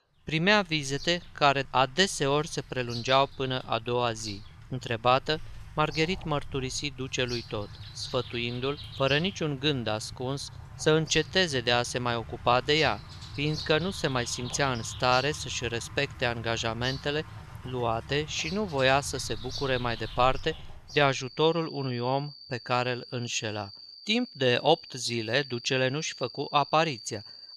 primea vizete care adeseori se prelungeau până a doua zi. Întrebată, Margherit mărturisi duce lui tot, sfătuindu-l, fără niciun gând ascuns, să înceteze de a se mai ocupa de ea, fiindcă nu se mai simțea în stare să-și respecte angajamentele luate și nu voia să se bucure mai departe de ajutorul unui om pe care îl înșela. Timp de opt zile, ducele nu-și făcu apariția.